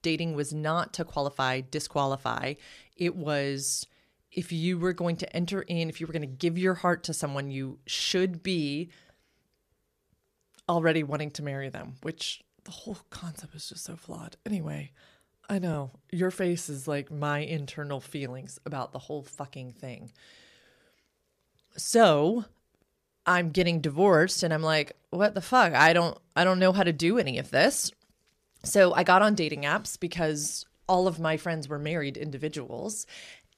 dating was not to qualify disqualify it was if you were going to enter in if you were going to give your heart to someone you should be already wanting to marry them which the whole concept is just so flawed anyway I know your face is like my internal feelings about the whole fucking thing. So, I'm getting divorced and I'm like, what the fuck? I don't I don't know how to do any of this. So, I got on dating apps because all of my friends were married individuals